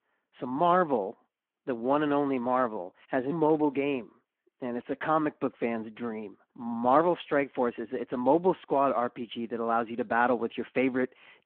So Marvel, the one and only Marvel, has a mobile game and it's a comic book fan's dream. Marvel Strike Force is it's a mobile squad RPG that allows you to battle with your favorite